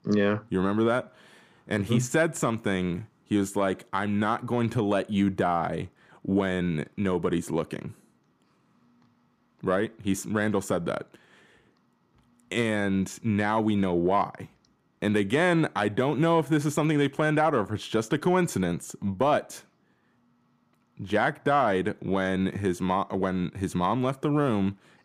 Yeah, you remember that, and mm-hmm. he said something. He was like, I'm not going to let you die when nobody's looking. Right? He's, Randall said that. And now we know why. And again, I don't know if this is something they planned out or if it's just a coincidence, but Jack died when his mo- when his mom left the room